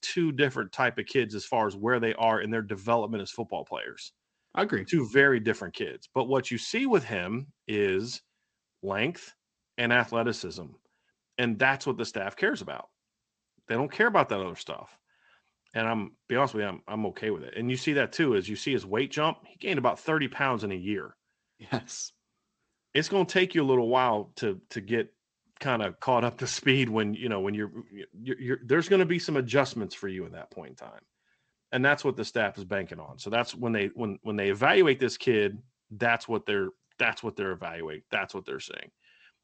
two different type of kids as far as where they are in their development as football players i agree two very different kids but what you see with him is length and athleticism and that's what the staff cares about they don't care about that other stuff and I'm, be honest with you, I'm, I'm okay with it. And you see that too, as you see his weight jump, he gained about 30 pounds in a year. Yes. It's going to take you a little while to, to get kind of caught up to speed when, you know, when you're, you're, you're there's going to be some adjustments for you at that point in time. And that's what the staff is banking on. So that's when they, when, when they evaluate this kid, that's what they're, that's what they're evaluating. That's what they're saying.